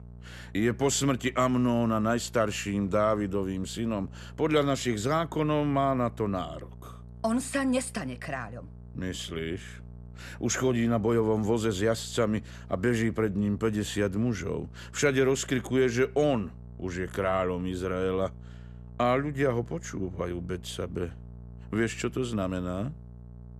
Je po smrti Amnóna najstarším Dávidovým synom. Podľa našich zákonov má na to nárok. On sa nestane kráľom. Myslíš? Už chodí na bojovom voze s jazdcami a beží pred ním 50 mužov. Všade rozkrikuje, že on už je kráľom Izraela. A ľudia ho počúvajú ved sebe. Vieš, čo to znamená?